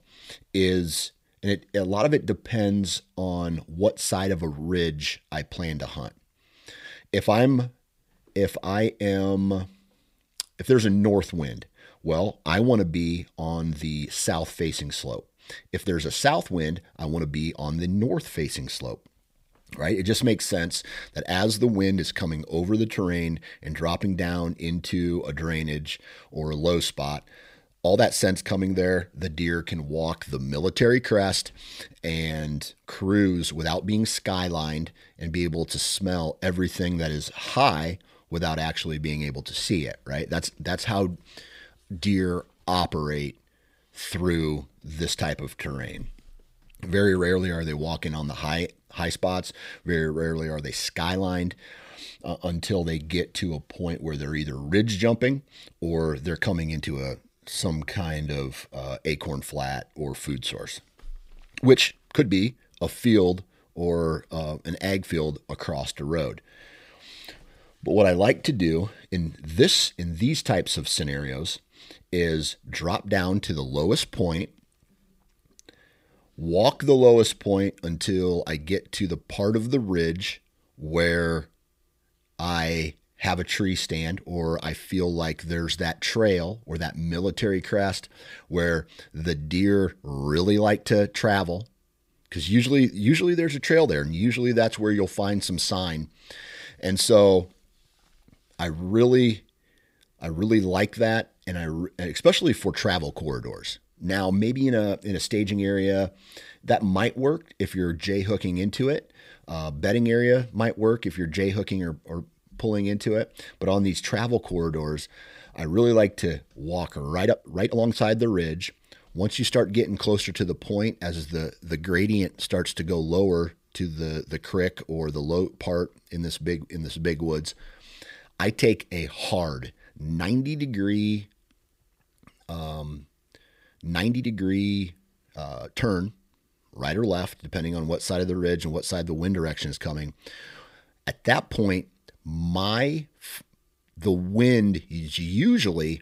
is and it a lot of it depends on what side of a ridge I plan to hunt. If I'm if I am if there's a north wind, well, I want to be on the south-facing slope. If there's a south wind, I want to be on the north-facing slope. Right? It just makes sense that as the wind is coming over the terrain and dropping down into a drainage or a low spot, all that scent coming there, the deer can walk the military crest and cruise without being skylined and be able to smell everything that is high without actually being able to see it, right? That's that's how deer operate through this type of terrain very rarely are they walking on the high high spots very rarely are they skylined uh, until they get to a point where they're either ridge jumping or they're coming into a some kind of uh, acorn flat or food source which could be a field or uh, an ag field across the road but what i like to do in this in these types of scenarios is drop down to the lowest point walk the lowest point until I get to the part of the ridge where I have a tree stand or I feel like there's that trail or that military crest where the deer really like to travel cuz usually usually there's a trail there and usually that's where you'll find some sign and so I really I really like that and I especially for travel corridors. Now, maybe in a in a staging area, that might work if you're J-hooking into it. a uh, bedding area might work if you're J-hooking or, or pulling into it. But on these travel corridors, I really like to walk right up, right alongside the ridge. Once you start getting closer to the point as the the gradient starts to go lower to the the crick or the low part in this big in this big woods, I take a hard 90 degree, um, 90 degree uh, turn, right or left depending on what side of the ridge and what side the wind direction is coming. At that point, my f- the wind is usually